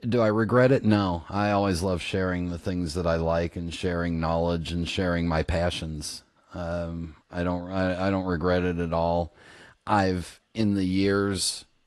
do I regret it? No, I always love sharing the things that I like and sharing knowledge and sharing my passions. Um, I don't, I, I don't regret it at all. I've in the years,